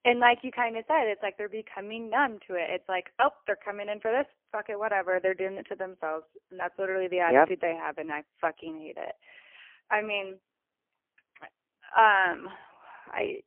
And like you kind of said, it's like they're becoming numb to it. It's like, oh, they're coming in for this. Fuck it, whatever. They're doing it to themselves, and that's literally the attitude yep. they have. And I fucking hate it. I mean, um I